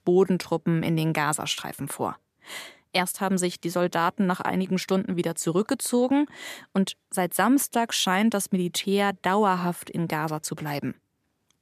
Bodentruppen in den Gazastreifen vor. Erst haben sich die Soldaten nach einigen Stunden wieder zurückgezogen und seit Samstag scheint das Militär dauerhaft in Gaza zu bleiben.